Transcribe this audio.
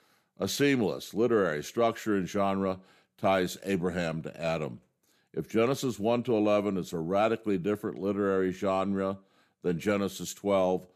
a seamless literary structure and genre ties Abraham to Adam. If Genesis 1 to 11 is a radically different literary genre than Genesis 12